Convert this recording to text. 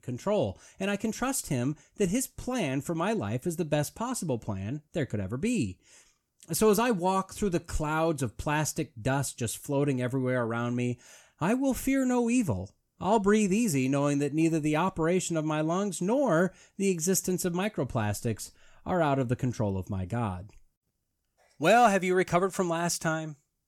control, and I can trust Him that His plan for my life is the best possible plan there could ever be. So as I walk through the clouds of plastic dust just floating everywhere around me, I will fear no evil. I'll breathe easy, knowing that neither the operation of my lungs nor the existence of microplastics are out of the control of my God. Well, have you recovered from last time?